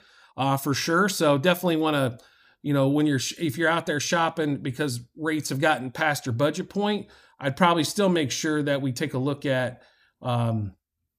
uh for sure so definitely want to you know when you're if you're out there shopping because rates have gotten past your budget point i'd probably still make sure that we take a look at um